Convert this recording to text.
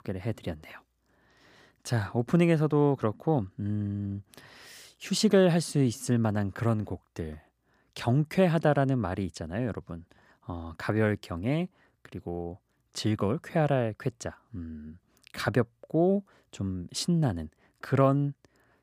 해드렸네요. 자 오프닝에서도 그렇고 음, 휴식을 할수 있을만한 그런 곡들 경쾌하다라는 말이 있잖아요, 여러분. 어, 가벼울 경에 그리고 즐거울 쾌활할 쾌자. 음, 가볍고 좀 신나는 그런